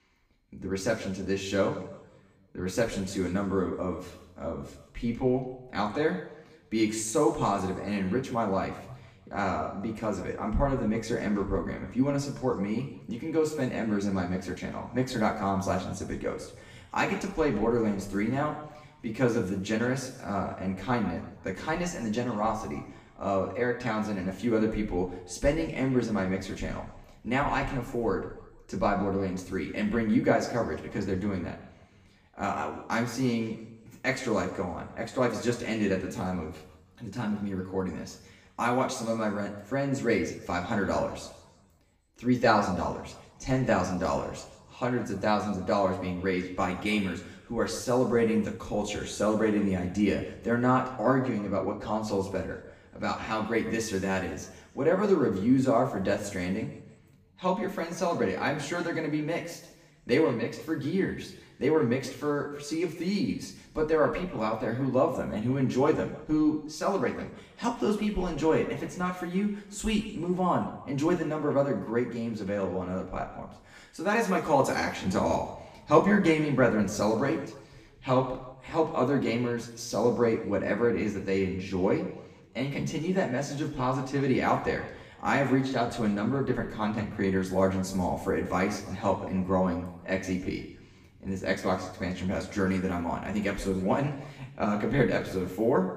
the reception to this show, the reception to a number of, of, of people out there, be so positive and enrich my life uh, because of it. I'm part of the Mixer Ember program. If you want to support me, you can go spend embers in my Mixer channel, Mixer.com/slash/insipidghost. I get to play Borderlands Three now. Because of the generous uh, and kindness, the kindness and the generosity of Eric Townsend and a few other people spending embers in my mixer channel. Now I can afford to buy Borderlands 3 and bring you guys coverage because they're doing that. Uh, I'm seeing Extra Life go on. Extra Life has just ended at the time of, at the time of me recording this. I watched some of my rent friends raise $500, $3,000, $10,000 hundreds of thousands of dollars being raised by gamers who are celebrating the culture, celebrating the idea. They're not arguing about what console's better, about how great this or that is. Whatever the reviews are for Death Stranding, help your friends celebrate it. I'm sure they're gonna be mixed. They were mixed for gears. They were mixed for Sea of Thieves, but there are people out there who love them and who enjoy them, who celebrate them. Help those people enjoy it. And if it's not for you, sweet, move on. Enjoy the number of other great games available on other platforms. So that is my call to action to all. Help your gaming brethren celebrate. Help help other gamers celebrate whatever it is that they enjoy. And continue that message of positivity out there. I have reached out to a number of different content creators, large and small, for advice and help in growing XEP in this Xbox Expansion Pass journey that I'm on. I think episode one uh, compared to episode four,